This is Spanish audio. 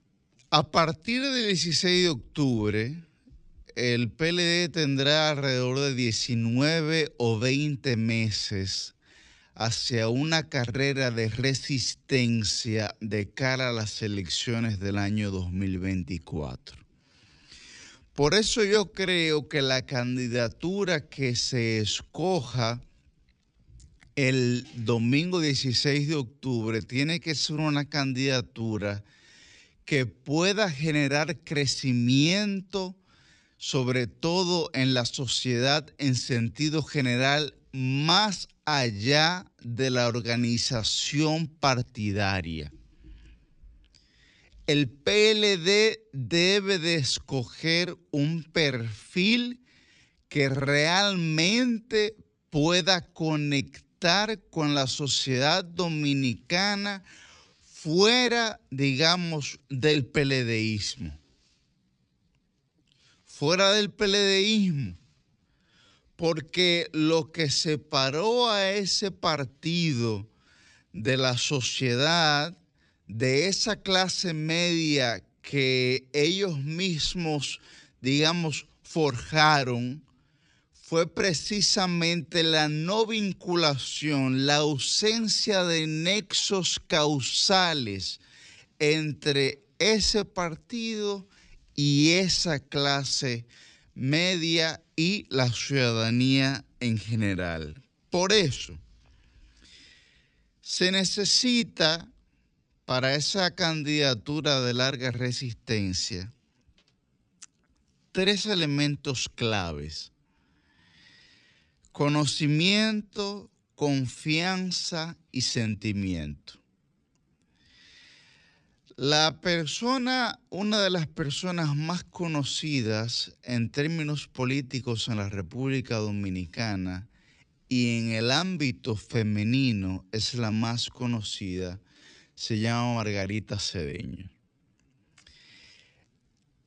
A partir del 16 de octubre, el PLD tendrá alrededor de 19 o 20 meses hacia una carrera de resistencia de cara a las elecciones del año 2024. Por eso yo creo que la candidatura que se escoja el domingo 16 de octubre tiene que ser una candidatura que pueda generar crecimiento, sobre todo en la sociedad en sentido general, más allá de la organización partidaria. El PLD debe de escoger un perfil que realmente pueda conectar con la sociedad dominicana fuera, digamos, del PLDismo. Fuera del PLDismo. Porque lo que separó a ese partido de la sociedad, de esa clase media que ellos mismos, digamos, forjaron, fue precisamente la no vinculación, la ausencia de nexos causales entre ese partido y esa clase media y la ciudadanía en general. Por eso, se necesita para esa candidatura de larga resistencia tres elementos claves conocimiento, confianza y sentimiento. La persona, una de las personas más conocidas en términos políticos en la República Dominicana y en el ámbito femenino, es la más conocida, se llama Margarita Cedeño.